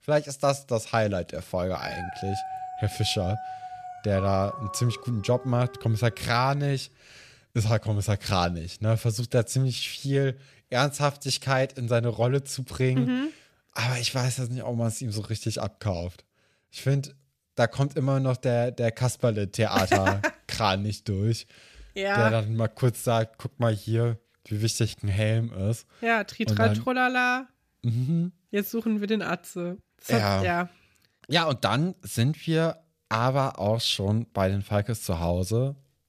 Vielleicht ist das das Highlight der Folge eigentlich, Herr Fischer, der da einen ziemlich guten Job macht. Kommissar Kranich ist halt Kommissar Kranich, ne? versucht da ziemlich viel Ernsthaftigkeit in seine Rolle zu bringen. Mhm. Aber ich weiß das nicht, ob man es ihm so richtig abkauft. Ich finde, da kommt immer noch der, der Kasperle-Theater Kranich durch, ja. der dann mal kurz sagt, guck mal hier, wie wichtig ein Helm ist. Ja, Tritratrolala, mhm. jetzt suchen wir den Atze. Ja. Ja. ja, und dann sind wir aber auch schon bei den Falkes zu Hause.